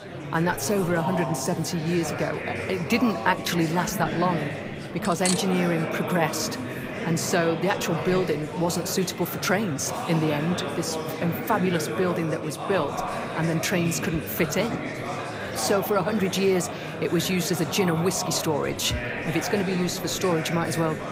and that's over 170 years ago. And it didn't actually last that long because engineering progressed. And so the actual building wasn't suitable for trains in the end, this fabulous building that was built, and then trains couldn't fit in. So for 100 years, it was used as a gin and whiskey storage. If it's going to be used for storage, you might as well